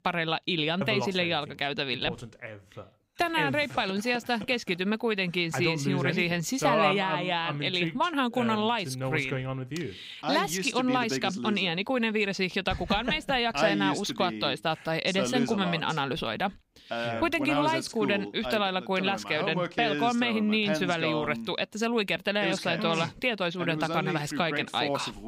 teisille jalkakäytäville. Tänään reippailun sijasta keskitymme kuitenkin siis juuri siihen sisälle jääjään, eli vanhan kunnan laiskuriin. Läski on laiska on iänikuinen kuinen virsi, jota kukaan meistä ei jaksa enää uskoa toistaa tai edes sen kummemmin analysoida. Kuitenkin laiskuuden yhtä lailla kuin läskeyden pelko on meihin niin syvälle juurettu, että se luikertelee jossain tuolla tietoisuuden takana lähes kaiken aikaa.